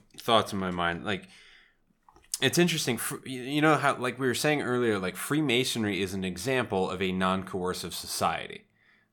thoughts in my mind. like it's interesting you know how like we were saying earlier like Freemasonry is an example of a non-coercive society.